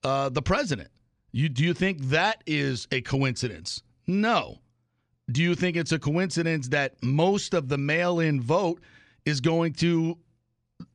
the president. You do you think that is a coincidence? No. Do you think it's a coincidence that most of the mail in vote is going to